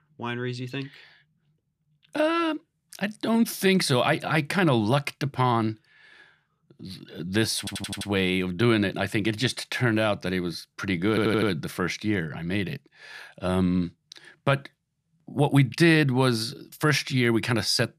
wineries you think uh, I don't think so. I, I kind of lucked upon th- this way of doing it. I think it just turned out that it was pretty good the first year I made it. Um, but what we did was, first year we kind of set